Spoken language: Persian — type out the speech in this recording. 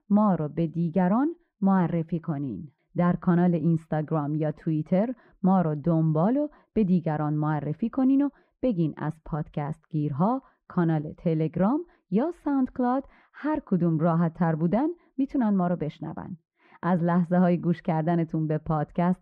ما رو به دیگران معرفی کنین در کانال اینستاگرام یا توییتر ما رو دنبال و به دیگران معرفی کنین و بگین از پادکست گیرها کانال تلگرام یا ساوند هر کدوم راحت تر بودن میتونن ما رو بشنون از لحظه های گوش کردنتون به